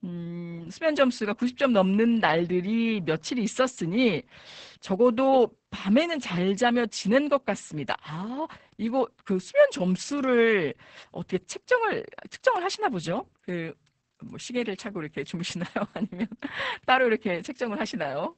수면 점수가 90점 넘는 날들이 며칠 있었으니, 적어도 밤에는 잘 자며 지낸 것 같습니다. 아, 이거 그 수면 점수를 어떻게 책정을, 측정을 하시나 보죠? 그, 뭐 시계를 차고 이렇게 주무시나요? 아니면 따로 이렇게 책정을 하시나요?